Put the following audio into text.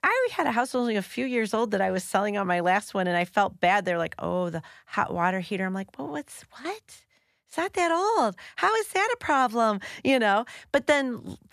I I had a house only a few years old that I was selling on my last one, and I felt bad. They're like, oh, the hot water heater. I'm like, well, what's what? It's not that old. How is that a problem? You know. But then